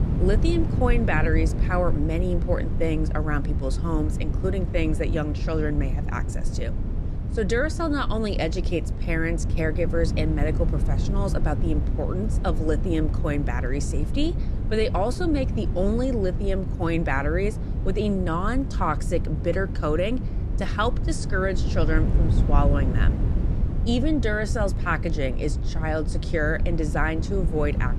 Lithium coin batteries power many important things around people's homes, including things that young children may have access to. So, Duracell not only educates parents, caregivers, and medical professionals about the importance of lithium coin battery safety, but they also make the only lithium coin batteries with a non toxic bitter coating to help discourage children from swallowing them. Even Duracell's packaging is child secure and designed to avoid